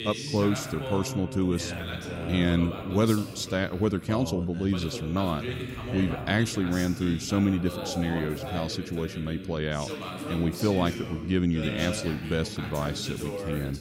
up close. they're personal to us. And whether sta- whether council believes us or not, we've actually ran through so many different scenarios of how a situation may play out, and we feel like that we're giving you the absolute best advice that we can.